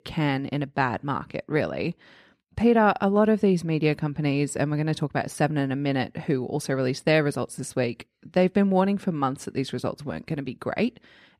can in a bad market, really. Peter, a lot of these media companies, and we're going to talk about seven in a minute, who also released their results this week. They've been warning for months that these results weren't going to be great.